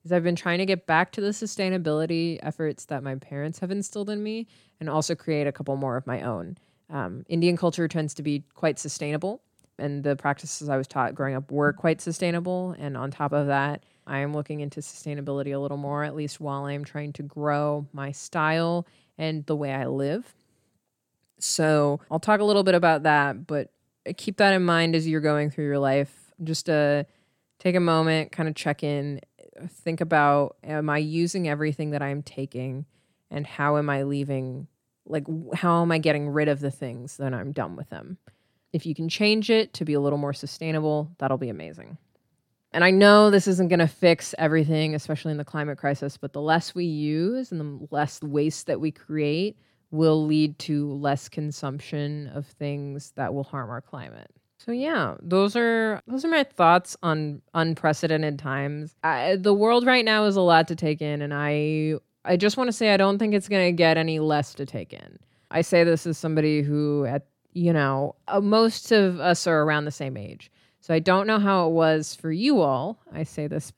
Is i've been trying to get back to the sustainability efforts that my parents have instilled in me and also create a couple more of my own um, indian culture tends to be quite sustainable and the practices i was taught growing up were quite sustainable and on top of that i am looking into sustainability a little more at least while i am trying to grow my style and the way i live so i'll talk a little bit about that but keep that in mind as you're going through your life just to uh, take a moment kind of check in Think about Am I using everything that I'm taking? And how am I leaving? Like, how am I getting rid of the things that I'm done with them? If you can change it to be a little more sustainable, that'll be amazing. And I know this isn't going to fix everything, especially in the climate crisis, but the less we use and the less waste that we create will lead to less consumption of things that will harm our climate. So yeah, those are those are my thoughts on unprecedented times. I, the world right now is a lot to take in and I I just want to say I don't think it's going to get any less to take in. I say this as somebody who at you know, uh, most of us are around the same age. So I don't know how it was for you all. I say this